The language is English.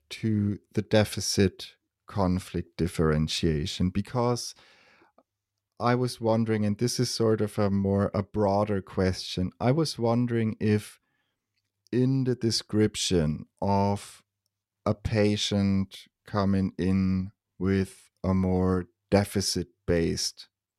to the deficit conflict differentiation because I was wondering and this is sort of a more a broader question. I was wondering if in the description of a patient coming in with a more deficit-based